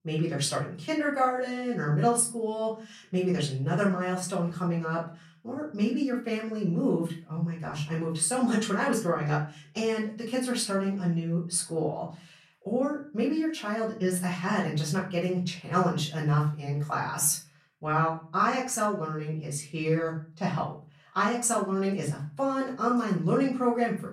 maybe they're starting kindergarten or middle school. Maybe there's another milestone coming up. Or maybe your family moved. Oh my gosh, I moved so much when I was growing up. And the kids are starting a new school. Or maybe your child is ahead and just not getting challenged enough in class. Well, IXL Learning is here to help. IXL Learning is a fun online learning program for